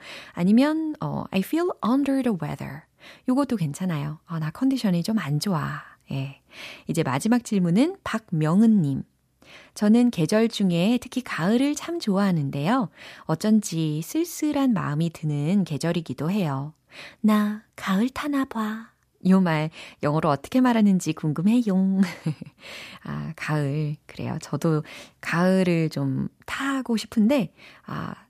아니면 어, I feel under the weather. 이것도 괜찮아요. 어, 나 컨디션이 좀안 좋아. 예. 이제 마지막 질문은 박명은님. 저는 계절 중에 특히 가을을 참 좋아하는데요. 어쩐지 쓸쓸한 마음이 드는 계절이기도 해요. 나 가을 타나 봐. 이말 영어로 어떻게 말하는지 궁금해요아 가을 그래요. 저도 가을을 좀 타고 싶은데